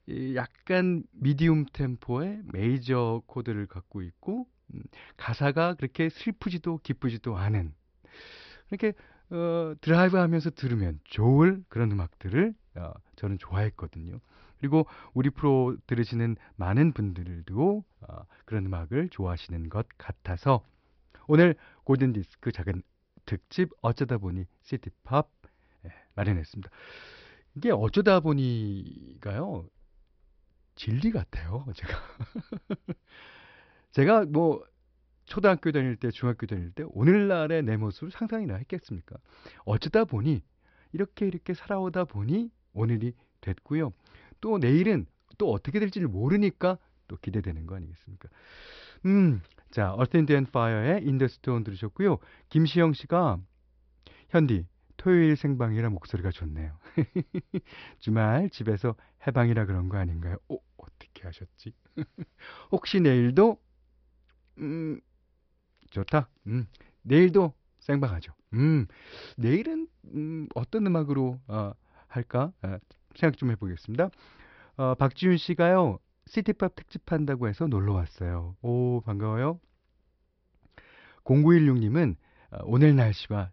약간 미디움 템포의 메이저 코드를 갖고 있고 음, 가사가 그렇게 슬프지도 기쁘지도 않은 그렇게어 드라이브하면서 들으면 좋을 그런 음악들을 어, 저는 좋아했거든요 그리고 우리 프로 들으시는 많은 분들도 어, 그런 음악을 좋아하시는 것 같아서 오늘 골든디스크 작은 특집 어쩌다보니 시티팝 예, 마련했습니다 이게 어쩌다보니까요 진리 같아요 제가 제가 뭐 초등학교 다닐 때 중학교 다닐 때 오늘날의 내 모습을 상상이나 했겠습니까 어쩌다 보니 이렇게 이렇게 살아오다 보니 오늘이 됐고요 또 내일은 또 어떻게 될지 모르니까 또 기대되는 거 아니겠습니까 음, 자 Earth, Indie, and Fire의 인 n 스 h e 들으셨고요 김시영 씨가 현디 토요일 생방이라 목소리가 좋네요 주말 집에서 해방이라 그런 거 아닌가요 어떻게 하셨지? 혹시 내일도 음. 좋다. 음. 내일도 생방하죠. 음, 내일은 음, 어떤 음악으로 어, 할까? 아, 생각 좀해 보겠습니다. 어, 박지윤 씨가요. 시티팝 특집 한다고 해서 놀러 왔어요. 오, 반가워요. 0916 님은 오늘